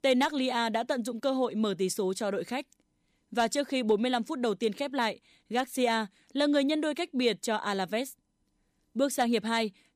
Tenaglia đã tận dụng cơ hội mở tỷ số cho đội khách. Và trước khi 45 phút đầu tiên khép lại, Garcia là người nhân đôi cách biệt cho Alaves. Bước sang hiệp 2,